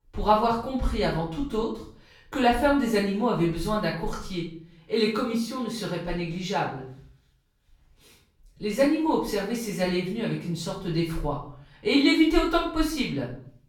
pour avoir compris avant tout autre que la ferme des animaux avait besoin d'un courtier et les commissions ne seraient pas négligeables les animaux observaient ces allées venues avec une sorte d'effroi et ils l'évitaient autant que possible